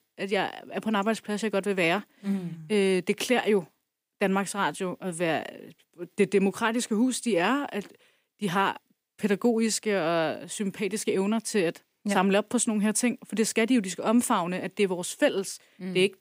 at jeg er på en arbejdsplads, jeg godt vil være. Mm. Øh, det klæder jo. Danmarks Radio og det demokratiske hus, de er, at de har pædagogiske og sympatiske evner til at ja. samle op på sådan nogle her ting. For det skal de jo, de skal omfavne, at det er vores fælles. Mm. Det er ikke